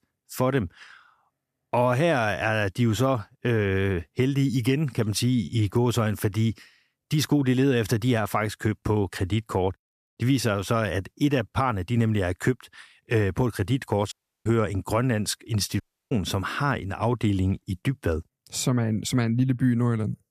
for dem. Og her er de jo så øh, heldige igen, kan man sige, i gåsøjne, fordi de sko, de leder efter, de har faktisk købt på kreditkort. Det viser jo så, at et af parrene, de nemlig er købt øh, på et kreditkort, som tilhører en grønlandsk institution, som har en afdeling i Dybvad. Som er, en, som er en lille by i Nordjylland.